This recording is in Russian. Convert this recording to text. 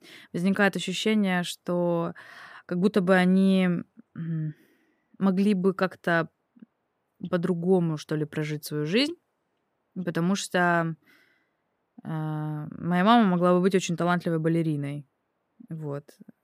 возникает ощущение, что как будто бы они м- могли бы как-то по-другому, что ли, прожить свою жизнь, потому что. Моя мама могла бы быть очень талантливой балериной. Вот.